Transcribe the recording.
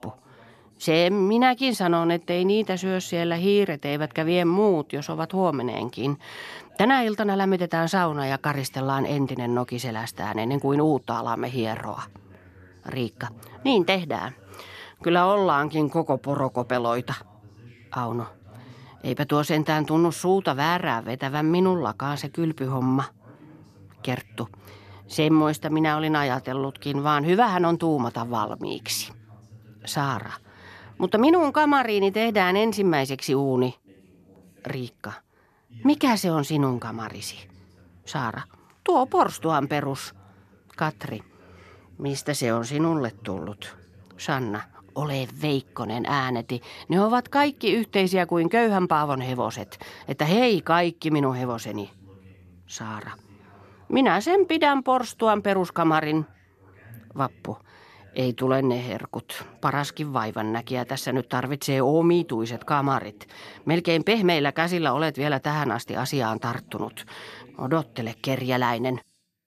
Se minäkin sanon, ettei niitä syö siellä hiiret eivätkä vie muut, jos ovat huomeneenkin. Tänä iltana lämmitetään sauna ja karistellaan entinen nokiselästään ennen kuin uutta alamme hieroa. Riikka. Niin tehdään. Kyllä ollaankin koko porokopeloita. Auno. Eipä tuo sentään tunnu suuta väärää vetävän minullakaan se kylpyhomma. Kerttu. Semmoista minä olin ajatellutkin, vaan hyvähän on tuumata valmiiksi. Saara. Mutta minun kamariini tehdään ensimmäiseksi uuni. Riikka. Mikä se on sinun kamarisi? Saara. Tuo porstuan perus. Katri. Mistä se on sinulle tullut? Sanna, ole Veikkonen ääneti. Ne ovat kaikki yhteisiä kuin köyhän Paavon hevoset. Että hei, kaikki minun hevoseni. Saara. Minä sen pidän Porstuan peruskamarin. Vappu, ei tule ne herkut. Paraskin vaivan näkiä tässä nyt tarvitsee omituiset kamarit. Melkein pehmeillä käsillä olet vielä tähän asti asiaan tarttunut. Odottele, kerjäläinen.